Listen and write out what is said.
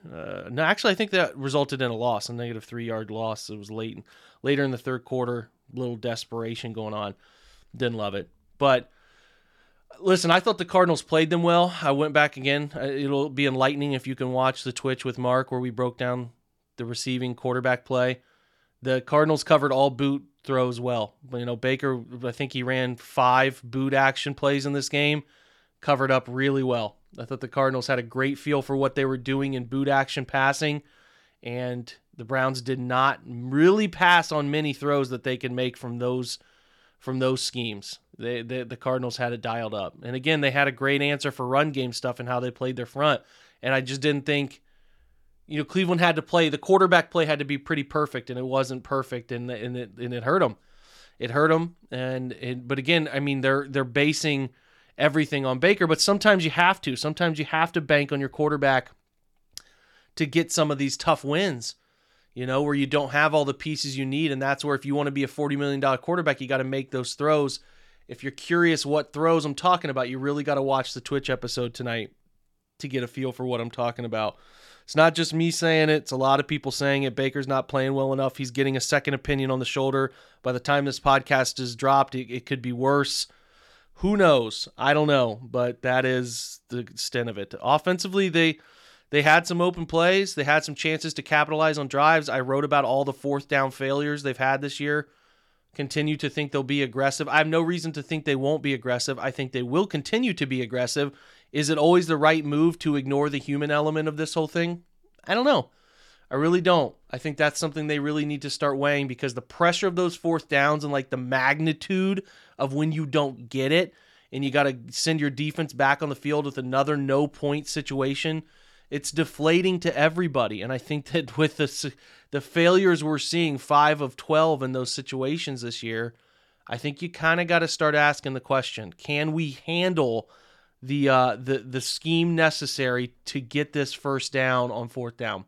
no, actually, I think that resulted in a loss, a negative three yard loss. It was late later in the third quarter, little desperation going on. Didn't love it, but listen, I thought the Cardinals played them well. I went back again. It'll be enlightening if you can watch the Twitch with Mark where we broke down. The receiving quarterback play, the Cardinals covered all boot throws well. You know Baker, I think he ran five boot action plays in this game, covered up really well. I thought the Cardinals had a great feel for what they were doing in boot action passing, and the Browns did not really pass on many throws that they could make from those from those schemes. They, they, the Cardinals had it dialed up, and again they had a great answer for run game stuff and how they played their front, and I just didn't think you know cleveland had to play the quarterback play had to be pretty perfect and it wasn't perfect and, the, and, it, and it hurt them it hurt them and it, but again i mean they're they're basing everything on baker but sometimes you have to sometimes you have to bank on your quarterback to get some of these tough wins you know where you don't have all the pieces you need and that's where if you want to be a $40 million quarterback you got to make those throws if you're curious what throws i'm talking about you really got to watch the twitch episode tonight to get a feel for what i'm talking about it's not just me saying it. It's a lot of people saying it. Baker's not playing well enough. He's getting a second opinion on the shoulder. By the time this podcast is dropped, it, it could be worse. Who knows? I don't know. But that is the extent of it. Offensively, they they had some open plays. They had some chances to capitalize on drives. I wrote about all the fourth down failures they've had this year. Continue to think they'll be aggressive. I have no reason to think they won't be aggressive. I think they will continue to be aggressive. Is it always the right move to ignore the human element of this whole thing? I don't know. I really don't. I think that's something they really need to start weighing because the pressure of those fourth downs and like the magnitude of when you don't get it and you got to send your defense back on the field with another no point situation. It's deflating to everybody. And I think that with the, the failures we're seeing, five of 12 in those situations this year, I think you kind of got to start asking the question can we handle the, uh, the, the scheme necessary to get this first down on fourth down?